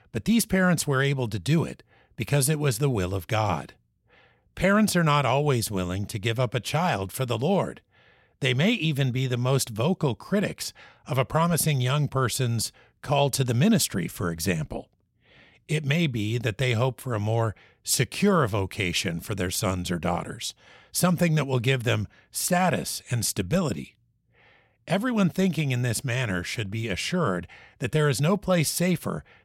but these parents were able to do it. Because it was the will of God. Parents are not always willing to give up a child for the Lord. They may even be the most vocal critics of a promising young person's call to the ministry, for example. It may be that they hope for a more secure vocation for their sons or daughters, something that will give them status and stability. Everyone thinking in this manner should be assured that there is no place safer